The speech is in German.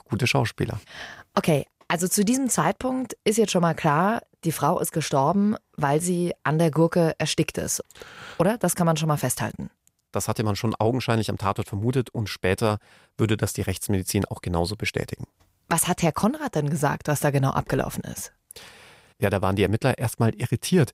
gute Schauspieler. Okay, also zu diesem Zeitpunkt ist jetzt schon mal klar, die Frau ist gestorben, weil sie an der Gurke erstickt ist. Oder? Das kann man schon mal festhalten. Das hatte man schon augenscheinlich am Tatort vermutet und später würde das die Rechtsmedizin auch genauso bestätigen. Was hat Herr Konrad denn gesagt, was da genau abgelaufen ist? Ja, da waren die Ermittler erstmal irritiert.